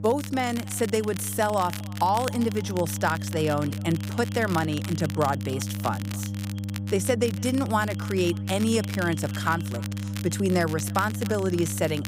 Both men said they would sell off all individual stocks they owned and put their money into broad based funds they said they didn't want to create any appearance of conflict between their responsibilities setting